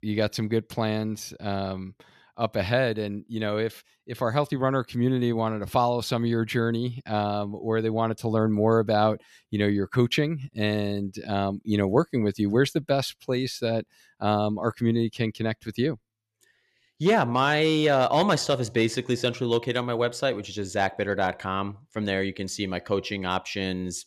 you got some good plans um, up ahead. And you know if if our healthy runner community wanted to follow some of your journey, um, or they wanted to learn more about you know your coaching and um, you know working with you, where's the best place that um, our community can connect with you? Yeah, my uh, all my stuff is basically centrally located on my website, which is just zachbitter.com. From there, you can see my coaching options,